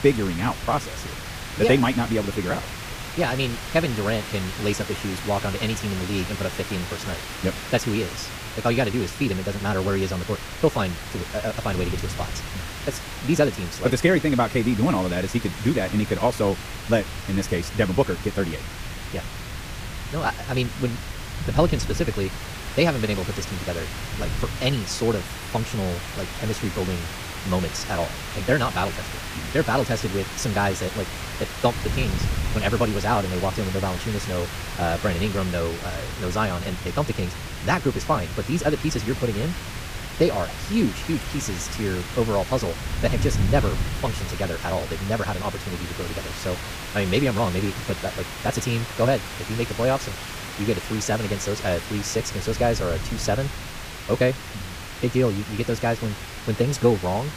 figuring out process here that yeah. they might not be able to figure out. Yeah, I mean Kevin Durant can lace up issues, walk onto any team in the league, and put up fifty in the first night. Yep, that's who he is. Like all you got to do is feed him. It doesn't matter where he is on the court. He'll find to a uh, uh, find a way to get to his spots. Mm-hmm. That's. These other teams, like, but the scary thing about KD doing all of that is he could do that, and he could also let, in this case, Devin Booker get thirty eight. Yeah. No, I, I mean, when the Pelicans specifically, they haven't been able to put this team together like for any sort of functional like chemistry building moments at all. Like they're not battle tested. Mm-hmm. They're battle tested with some guys that like that dumped the Kings. When everybody was out and they walked in with no Valanchunas, no uh, Brandon Ingram, no, uh, no Zion, and they thumped the Kings, that group is fine. But these other pieces you're putting in, they are huge, huge pieces to your overall puzzle that have just never functioned together at all. They've never had an opportunity to grow together. So, I mean, maybe I'm wrong, maybe, but that, like, that's a team. Go ahead. If you make the playoffs and you get a three seven against those a uh, three six against those guys or a two seven. Okay. Mm-hmm. Big deal. You you get those guys when when things go wrong